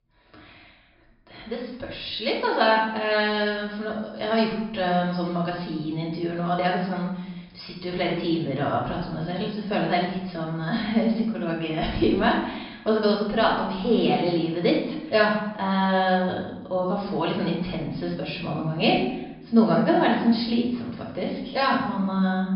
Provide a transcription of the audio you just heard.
Det spørs litt, altså. Jeg har gjort noen sånne magasinintervjuer nå. og det er ganske sånn, du sitter i flere timer og prater om deg selv, så du føler det er litt sånn uh, psykologtime. Og så kan du også prate om hele livet ditt, Ja. Uh, og kan få litt sånn intense spørsmål noen ganger. Så noen ganger kan det være litt sånn slitsomt faktisk. Ja. At Man,